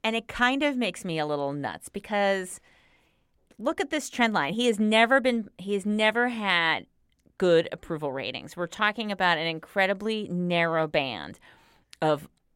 And it kind of makes me a little nuts because look at this trend line. He has never been, he has never had good approval ratings. We're talking about an incredibly narrow band of